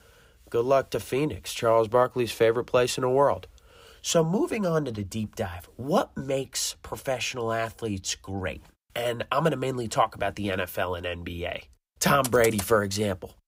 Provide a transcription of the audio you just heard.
good luck to Phoenix, Charles Barkley's favorite place in the world. So, moving on to the deep dive, what makes professional athletes great? And I'm going to mainly talk about the NFL and NBA. Tom Brady, for example,